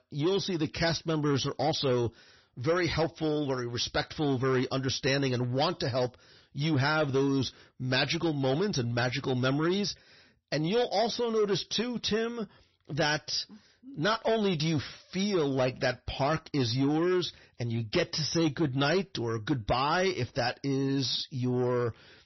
you'll see the cast members are also very helpful, very respectful, very understanding and want to help you have those magical moments and magical memories and you'll also notice too Tim that not only do you feel like that park is yours and you get to say good night or goodbye if that is your